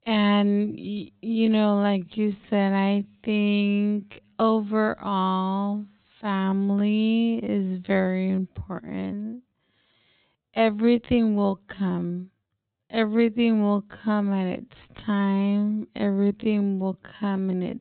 and, y- you know, like you said, I think overall family is very important. Everything will come. Everything will come at its time. Everything will come in